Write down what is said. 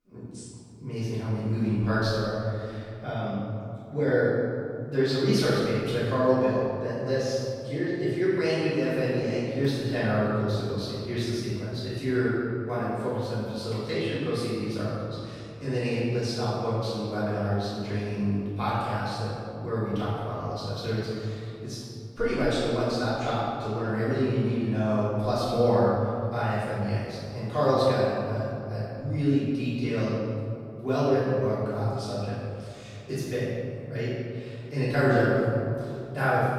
It's amazing how many moving parts there are. Um, where there's a resource page that Carl built that lists here's if you're brand new to FMEA, here's the 10 articles to go see, here's the sequence. If you're Want to focus on facilitation? Go see these articles, and then he lists out books and webinars and training and podcasts that where we talk about all this stuff. So it's it's pretty much the one stop shop to learn everything you need to know plus more on fmeas And Carl's got a a, a really detailed, well written book on the subject. It's big, right, and it covers everything. Now if